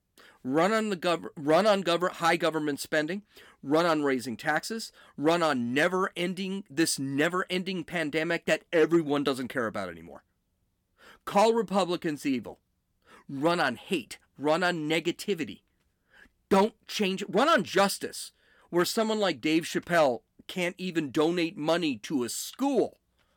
Run on the gov- run on government high government spending, run on raising taxes, run on never ending this never ending pandemic that everyone doesn't care about anymore. Call Republicans evil. Run on hate, run on negativity. Don't change it. Run on justice where someone like Dave Chappelle can't even donate money to a school